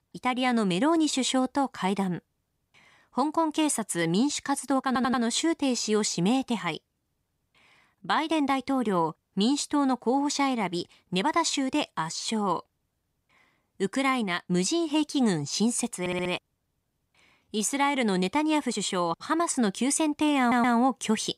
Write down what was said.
イタリアのメローニ首相と会談。香港警察民主活動家の終廷氏を指名手配。バイデン大統領、民主党の候補者選びネバダ州で圧勝ウクライナ無人兵器軍新設へイスラエルのネタニヤフ首相ハマスの休戦提案を拒否